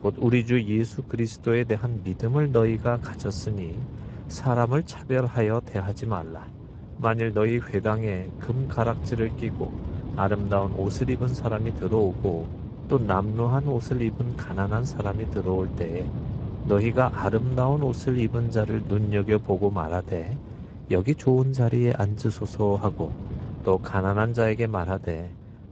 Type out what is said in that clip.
우리 주 예수 그리스도에 대한 믿음을 너희가 가졌으니 사람을 차별하여 대하지 말라. 만일 너희 회당에 금가락지를 끼고 아름다운 옷을 입은 사람이 들어오고 또 남루한 옷을 입은 가난한 사람이 들어올 때에 너희가 아름다운 옷을 입은 자를 눈여겨 보고 말하되, 여기 좋은 자리에 앉으소서 하고, 또 가난한 자에게 말하되,